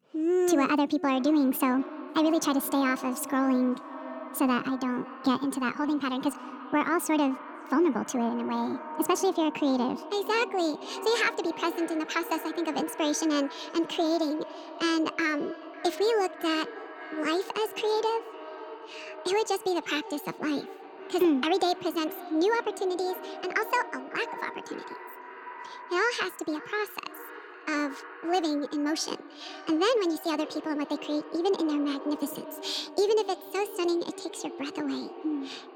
mm. to what other people are doing. So, I really try to stay off of scrolling so that i don't get into that holding pattern cuz we're all sort of vulnerable to it in a way especially if you're a creative exactly so you have to be present in the process i think of inspiration and and creating and um, if we looked at life as creative it would just be the practice of life because mm. every day presents new opportunities and also a lack of opportunities. It all has to be a process of living in motion. And then when you see other people and what they create, even in their magnificence, even if it's so stunning, it takes your breath away. Mm.